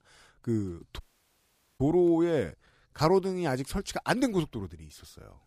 그, 도로에 가로등이 아직 설치가 안된 고속도로들이 있었어요.